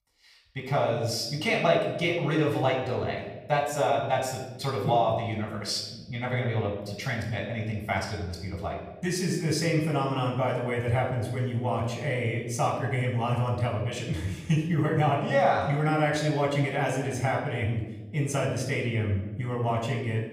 because you can't like get rid of light delay. That's uh, that's the sort of law of the universe. You're never going to be able to, to transmit anything faster than the speed of light. This is the same phenomenon, by the way, that happens when you watch a soccer game live on television. you are not, yeah, you are not actually watching it as it is happening inside the stadium. You are watching it